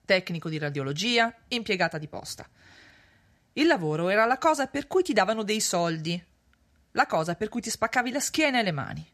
tecnico di radiologia, impiegata di posta. Il lavoro era la cosa per cui ti davano dei soldi, la cosa per cui ti spaccavi la schiena e le mani.